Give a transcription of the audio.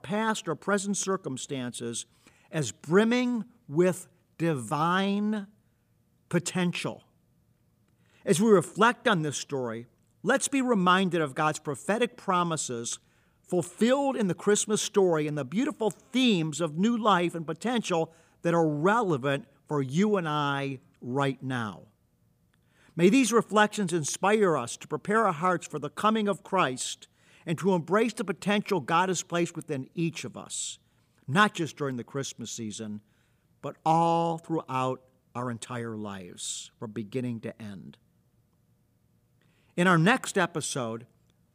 past or present circumstances, as brimming with divine potential. As we reflect on this story, let's be reminded of God's prophetic promises fulfilled in the Christmas story and the beautiful themes of new life and potential that are relevant for you and I right now. May these reflections inspire us to prepare our hearts for the coming of Christ. And to embrace the potential God has placed within each of us, not just during the Christmas season, but all throughout our entire lives, from beginning to end. In our next episode,